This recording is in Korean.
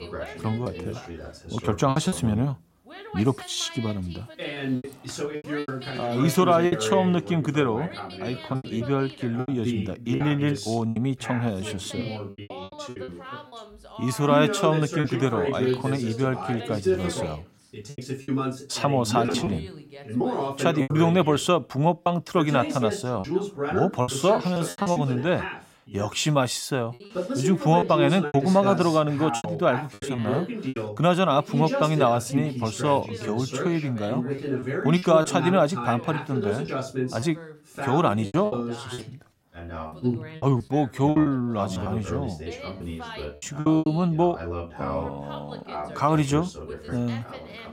그런 것 같아요. 뭐 결정하셨으면요 밀어붙이시기 바랍니다. 아, 이소라의 처음 느낌 그대로 아이콘의 이별길로 이어집니다. 1115님이 청해하셨어요. 이소라의 처음 느낌 그대로 아이콘의 이별길까지 들었어요. 3547님. 차디, 우리 동네 벌써 붕어빵 트럭이 나타났어요. 뭐 벌써? 하면서 사 먹었는데 역시 맛있어요. 요즘 붕어빵에는 고구마가 들어가는 거 차디도 알고 계셨나요? 그나저나 붕어빵이 나왔으니 벌써 겨울 초입인가요? 보니까 차디는 아직 반팔 입던데, 아직 겨울 아니죠? 썼습니다. 아유, 뭐, 겨울 아직 아니죠? 지금은 뭐, 어, 가을이죠? 네.